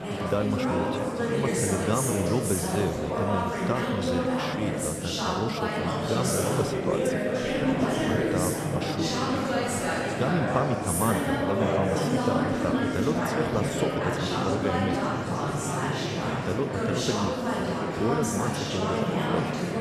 יגדל משמעותית. אם אתה לגמרי לא בזה, ואתה מנותק מזה רגשית, והראש שלך לגמרי לא בסיטואציה, אתה פשוט, גם אם פעם התאמנת וגם אם פעם עשית, אתה, אתה לא תצליח לאסוף את עצמך ברגע האמת. אתה לא תגיב, אתה כל הזמן צריך להיות בזה. אגב, אולי